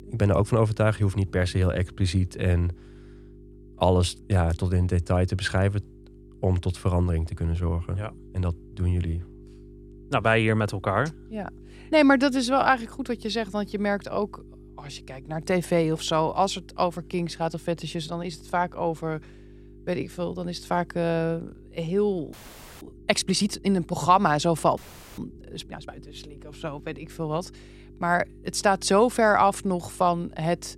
ik ben er ook van overtuigd, je hoeft niet per se heel expliciet en alles ja tot in detail te beschrijven om tot verandering te kunnen zorgen. Ja. En dat doen jullie. Nou, wij hier met elkaar. Ja. Nee, maar dat is wel eigenlijk goed wat je zegt. Want je merkt ook, als je kijkt naar tv of zo, als het over Kings gaat of Vettetjes, dan is het vaak over, weet ik veel, dan is het vaak uh, heel expliciet in een programma. Zo van. Ja, spuiten slikken of zo, weet ik veel wat. Maar het staat zo ver af nog van het